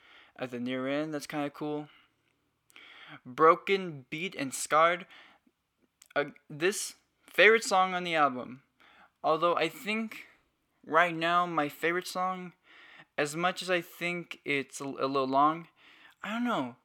at the near end. That's kind of cool. Broken beat and scarred uh, this favorite song on the album although I think right now my favorite song as much as I think it's a, a little long I don't know